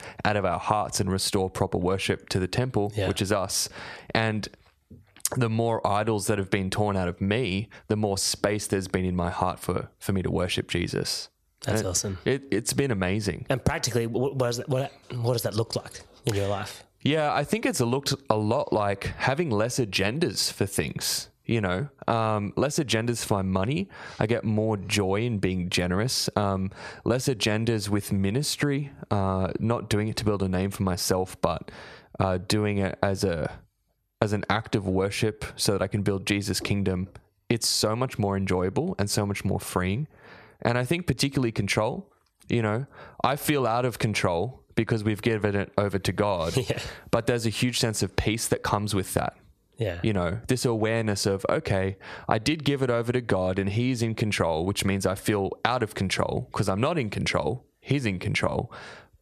out of our hearts and restore proper worship to the temple, yeah. which is us. And the more idols that have been torn out of me, the more space there's been in my heart for, for me to worship Jesus. That's and awesome, it, it, it's been amazing. And practically, what, that, what, what does that look like in your life? Yeah, I think it's looked a lot like having less agendas for things. You know, um, less agendas for my money. I get more joy in being generous. Um, less agendas with ministry. Uh, not doing it to build a name for myself, but uh, doing it as a as an act of worship, so that I can build Jesus' kingdom. It's so much more enjoyable and so much more freeing. And I think particularly control. You know, I feel out of control because we've given it over to God, but there's a huge sense of peace that comes with that yeah. you know this awareness of okay i did give it over to god and he's in control which means i feel out of control because i'm not in control he's in control